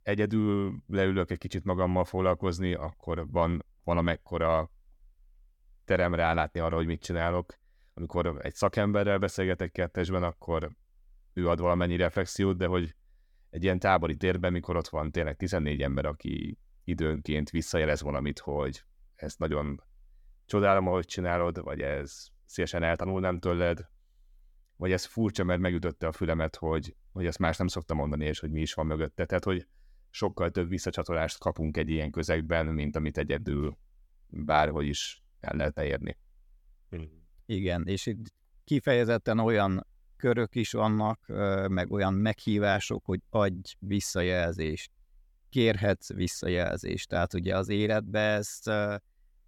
egyedül leülök egy kicsit magammal foglalkozni, akkor van valamekkora teremre állátni arra, hogy mit csinálok. Amikor egy szakemberrel beszélgetek kettesben, akkor ő ad valamennyi reflexiót, de hogy egy ilyen tábori térben, mikor ott van tényleg 14 ember, aki időnként visszajelez valamit, hogy ez nagyon csodálom, ahogy csinálod, vagy ez szívesen eltanul nem tőled, vagy ez furcsa, mert megütötte a fülemet, hogy, hogy ezt más nem szoktam mondani, és hogy mi is van mögötte. Tehát, hogy sokkal több visszacsatolást kapunk egy ilyen közegben, mint amit egyedül bárhol is el lehet érni. Mm. Igen, és itt kifejezetten olyan körök is vannak, meg olyan meghívások, hogy adj visszajelzést, kérhetsz visszajelzést. Tehát ugye az életbe ezt